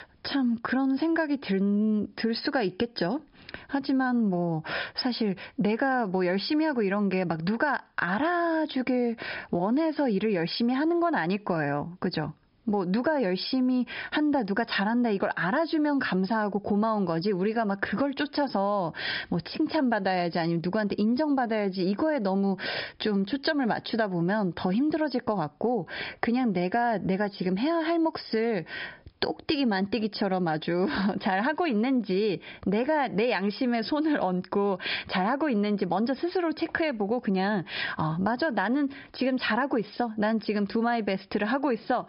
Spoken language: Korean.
참, 그런 생각이 들, 들 수가 있겠죠? 하지만 뭐, 사실, 내가 뭐, 열심히 하고 이런 게 막, 누가 알아주길 원해서 일을 열심히 하는 건 아닐 거예요. 그죠? 뭐, 누가 열심히 한다, 누가 잘한다, 이걸 알아주면 감사하고 고마운 거지. 우리가 막 그걸 쫓아서 뭐, 칭찬받아야지, 아니면 누구한테 인정받아야지, 이거에 너무 좀 초점을 맞추다 보면 더 힘들어질 것 같고, 그냥 내가, 내가 지금 해야 할 몫을, 똑띠기 만띠기처럼 아주 잘 하고 있는지 내가 내 양심에 손을 얹고 잘하고 있는지 먼저 스스로 체크해 보고 그냥 어 맞아 나는 지금 잘하고 있어. 난 지금 두 마이 베스트를 하고